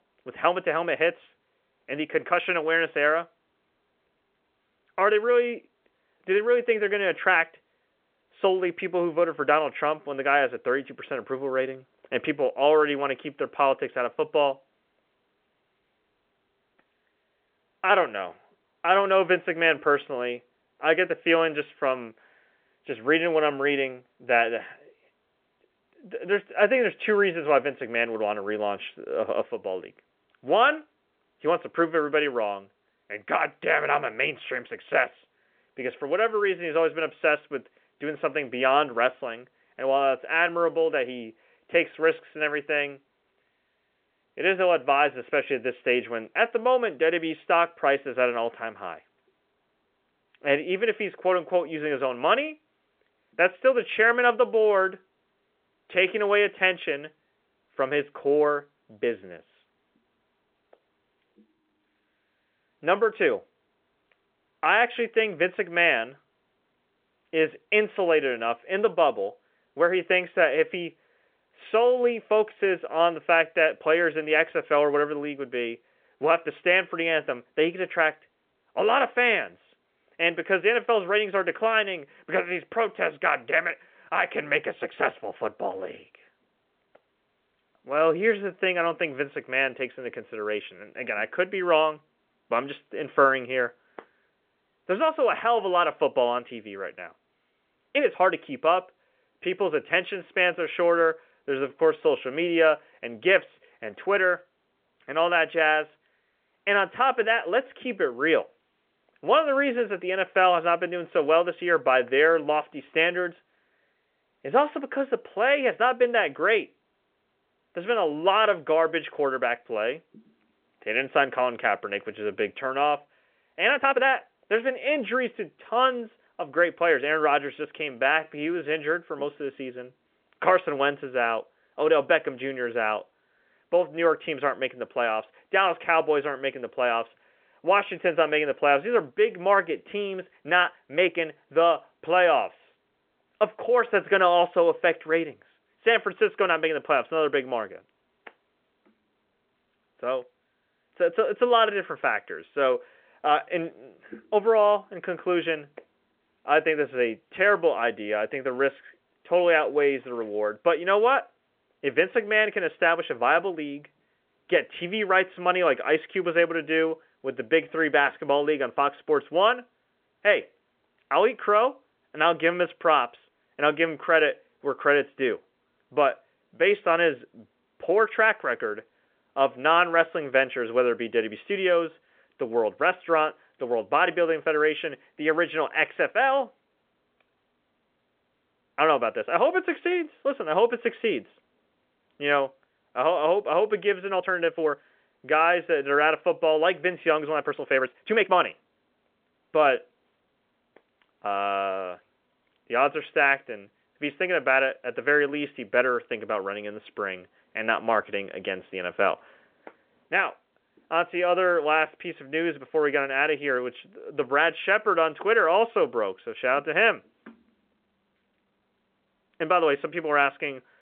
with helmet-to-helmet hits and the concussion awareness era? Are they really do they really think they're going to attract solely people who voted for Donald Trump when the guy has a 32% approval rating and people already want to keep their politics out of football? I don't know. I don't know Vince McMahon personally. I get the feeling just from just reading what I'm reading that there's, I think there's two reasons why Vince McMahon would want to relaunch a football league. One, he wants to prove everybody wrong and God damn it. I'm a mainstream success. Because for whatever reason, he's always been obsessed with doing something beyond wrestling. And while it's admirable that he takes risks and everything, it is ill-advised, especially at this stage when, at the moment, WWE's stock price is at an all-time high. And even if he's quote-unquote using his own money, that's still the chairman of the board taking away attention from his core business. Number two. I actually think Vince McMahon is insulated enough in the bubble where he thinks that if he solely focuses on the fact that players in the XFL or whatever the league would be will have to stand for the anthem that he can attract a lot of fans and because the NFL's ratings are declining because of these protests God damn it, I can make a successful football league. Well, here's the thing I don't think Vince McMahon takes into consideration and again I could be wrong but I'm just inferring here there's also a hell of a lot of football on TV right now. It is hard to keep up. People's attention spans are shorter. There's, of course, social media and GIFs and Twitter and all that jazz. And on top of that, let's keep it real. One of the reasons that the NFL has not been doing so well this year by their lofty standards is also because the play has not been that great. There's been a lot of garbage quarterback play. They didn't sign Colin Kaepernick, which is a big turnoff. And on top of that, there's been injuries to tons of great players. Aaron Rodgers just came back, but he was injured for most of the season. Carson Wentz is out. Odell Beckham Jr. is out. Both New York teams aren't making the playoffs. Dallas Cowboys aren't making the playoffs. Washington's not making the playoffs. These are big market teams not making the playoffs. Of course, that's going to also affect ratings. San Francisco not making the playoffs, another big market. So it's a, it's a, it's a lot of different factors. So. Uh, and overall, in conclusion, I think this is a terrible idea. I think the risk totally outweighs the reward. But you know what? If Vince McMahon can establish a viable league, get TV rights money like Ice Cube was able to do with the Big Three Basketball League on Fox Sports One, hey, I'll eat crow and I'll give him his props and I'll give him credit where credit's due. But based on his poor track record of non-wrestling ventures, whether it be WWE Studios. The World Restaurant, the World Bodybuilding Federation, the original XFL. I don't know about this. I hope it succeeds. Listen, I hope it succeeds. You know, I, ho- I, hope-, I hope it gives an alternative for guys that are out of football, like Vince Young is one of my personal favorites, to make money. But uh, the odds are stacked. And if he's thinking about it, at the very least, he better think about running in the spring and not marketing against the NFL. Now, uh, that's the other last piece of news before we got an out of here, which the Brad Shepard on Twitter also broke, so shout out to him. And by the way, some people were asking